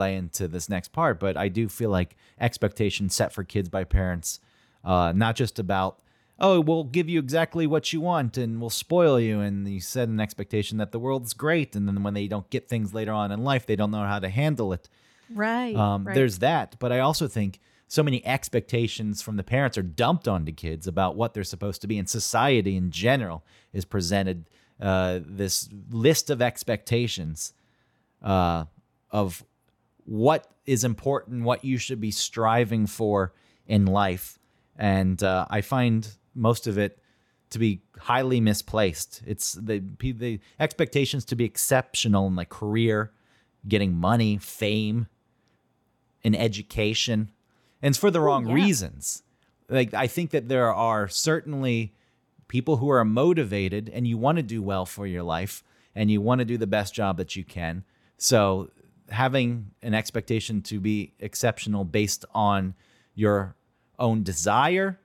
into this next part, but I do feel like expectations set for kids by parents, uh, not just about, oh, we'll give you exactly what you want and we'll spoil you. And you set an expectation that the world's great. And then when they don't get things later on in life, they don't know how to handle it. Right. Um, right. There's that. But I also think so many expectations from the parents are dumped onto kids about what they're supposed to be. And society in general is presented uh, this list of expectations. Uh, of what is important, what you should be striving for in life. And uh, I find most of it to be highly misplaced. It's the, the expectations to be exceptional in my career, getting money, fame, and education. And it's for the wrong well, yeah. reasons. Like I think that there are certainly people who are motivated and you want to do well for your life and you want to do the best job that you can. So, having an expectation to be exceptional based on your own desire,